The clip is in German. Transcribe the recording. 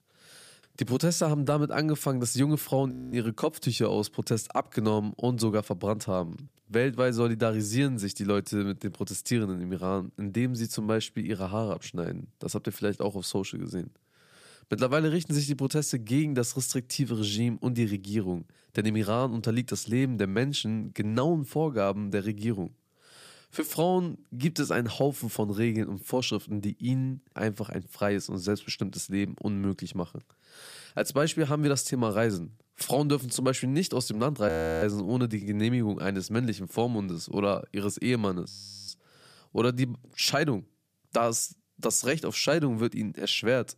Die Proteste haben damit angefangen, dass junge Frauen ihre Kopftücher aus Protest abgenommen und sogar verbrannt haben. Weltweit solidarisieren sich die Leute mit den Protestierenden im Iran, indem sie zum Beispiel ihre Haare abschneiden. Das habt ihr vielleicht auch auf Social gesehen. Mittlerweile richten sich die Proteste gegen das restriktive Regime und die Regierung, denn im Iran unterliegt das Leben der Menschen genauen Vorgaben der Regierung. Für Frauen gibt es einen Haufen von Regeln und Vorschriften, die ihnen einfach ein freies und selbstbestimmtes Leben unmöglich machen. Als Beispiel haben wir das Thema Reisen: Frauen dürfen zum Beispiel nicht aus dem Land reisen ohne die Genehmigung eines männlichen Vormundes oder ihres Ehemannes. Oder die Scheidung. Da ist das Recht auf Scheidung wird ihnen erschwert